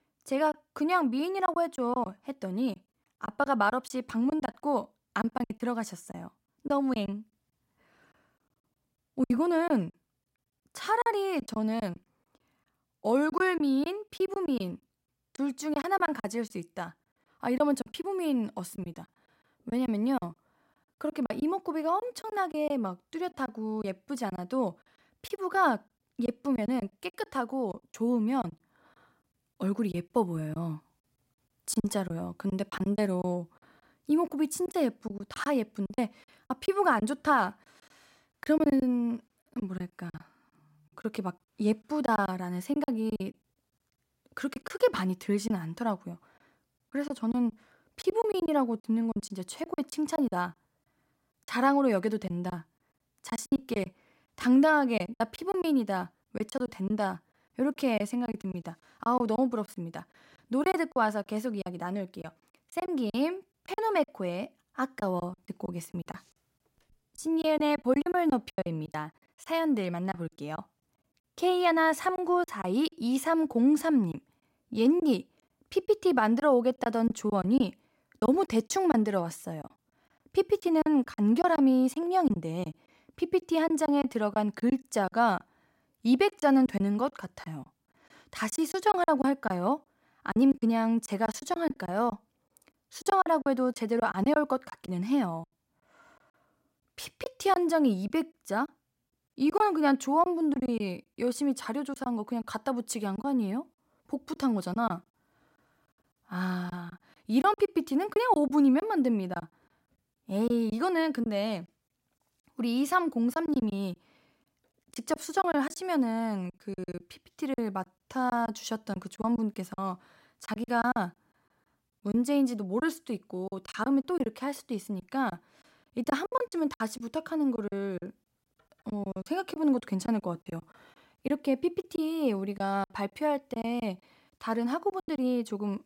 제가 그냥 미인이라고 해줘 했더니 아빠가 말 없이 방문 닫고 안방에 들어가셨어요. 너무 no 잉어 이거는 차라리 저는 얼굴 미인, 피부 미인 둘 중에 하나만 가질 수 있다. 아 이러면 전 피부 미인 얻습니다. 왜냐면요 그렇게 막 이목구비가 엄청나게 막 뚜렷하고 예쁘지 않아도 피부가 예쁘면은 깨끗하고 좋으면 얼굴이 예뻐 보여요. 진짜로요 근데 반대로 이목구비 진짜 예쁘고 다 예쁜데 아 피부가 안 좋다 그러면은 뭐랄까 그렇게 막 예쁘다라는 생각이 그렇게 크게 많이 들지는 않더라고요 그래서 저는 피부미인이라고 듣는 건 진짜 최고의 칭찬이다 자랑으로 여겨도 된다 자신있게 당당하게 나 피부미인이다 외쳐도 된다 이렇게 생각이 듭니다 아우 너무 부럽습니다 노래 듣고 와서 계속 이야기 나눌게요. 샘김 페노메코의 아까워 듣고 오겠습니다. 신예은의 볼륨을 높여요입니다. 사연들 만나볼게요. k 나3 9 4 2 2 3 0 3님 옌디 ppt 만들어 오겠다던 조언이 너무 대충 만들어 왔어요. ppt는 간결함이 생명인데 ppt 한 장에 들어간 글자가 200자는 되는 것 같아요. 다시 수정하라고 할까요? 아님 그냥 제가 수정할까요? 수정하라고 해도 제대로 안 해올 것 같기는 해요. ppt 한 장에 200자? 이거는 그냥 조원분들이 열심히 자료 조사한 거 그냥 갖다 붙이게 한거 아니에요? 복붙한 거잖아. 아 이런 ppt는 그냥 5분이면 만듭니다. 에이 이거는 근데 우리 2303님이 직접 수정을 하시면은 그 ppt를 맡 주셨던 그 조언분께서 자기가 문제인지도 모를 수도 있고 다음에 또 이렇게 할 수도 있으니까 일단 한 번쯤은 다시 부탁하는 거를 어 생각해 보는 것도 괜찮을 것 같아요. 이렇게 PPT 우리가 발표할 때 다른 학우분들이 조금